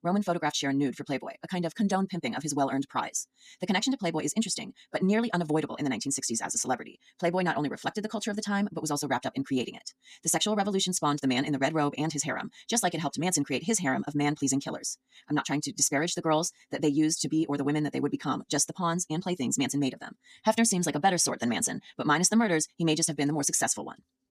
Roman photographed Sharon nude for Playboy, a kind of condoned pimping of his well earned prize. The connection to Playboy is interesting, but nearly unavoidable in the 1960s as a celebrity. Playboy not only reflected the culture of the time, but was also wrapped up in creating it. The sexual revolution spawned the man in the red robe and his harem, just like it helped Manson create his harem of man pleasing killers. I'm not trying to disparage the girls that they used to be or the women that they would become, just the pawns and playthings Manson made of them. Hefner seems like a better sort than Manson, but minus the murders, he may just have been the more successful one.